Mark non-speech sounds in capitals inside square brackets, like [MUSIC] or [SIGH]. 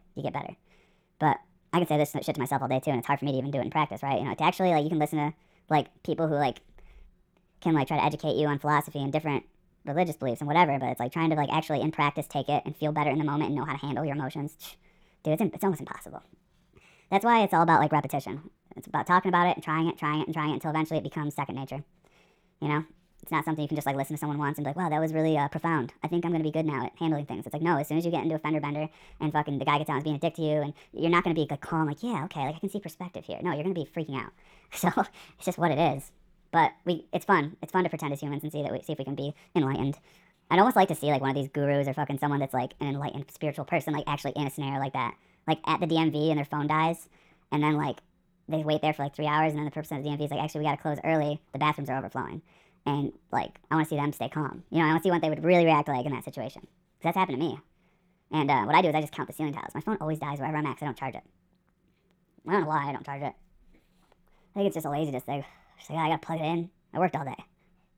you get better. But I can say this shit to myself all day too, and it's hard for me to even do it in practice, right? You know, to actually like you can listen to like people who like can like try to educate you on philosophy and different religious beliefs and whatever but it's like trying to like actually in practice take it and feel better in the moment and know how to handle your emotions dude it's in, it's almost impossible that's why it's all about like repetition it's about talking about it and trying it trying it and trying it until eventually it becomes second nature you know it's not something you can just like listen to someone once and be like, "Wow, that was really uh, profound. I think I'm going to be good now at handling things." It's like, "No, as soon as you get into a fender bender and fucking the guy gets out and is being a dick to you and you're not going to be like calm like, "Yeah, okay, like I can see perspective here." No, you're going to be freaking out. So, [LAUGHS] it's just what it is. But we it's fun. It's fun to pretend as humans and see that we see if we can be enlightened. I'd almost like to see like one of these gurus or fucking someone that's like an enlightened spiritual person, like actually in a scenario like that, like at the DMV and their phone dies, and then like they wait there for like three hours, and then the purpose of the DMV is like actually we got to close early, the bathrooms are overflowing, and like I want to see them stay calm. You know, I want to see what they would really react like in that situation, because that's happened to me. And uh, what I do is I just count the ceiling tiles. My phone always dies wherever I'm at, cause I don't charge it. I don't know why I don't charge it. I think it's just a lazy just thing. Just like oh, I gotta plug it in. I worked all day.